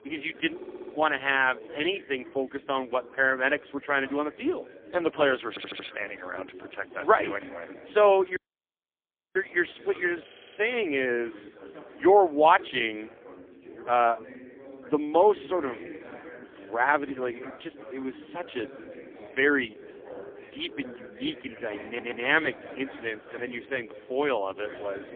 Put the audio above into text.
because you didn't want to have anything focused on what paramedics were trying to do on the field and the players were standing around to protect that right anyway so you're, you're, what you're saying is you're watching uh, the most sort of gravity like it just it was such a very deep and unique and dynamic incident and then you're saying the foil of it was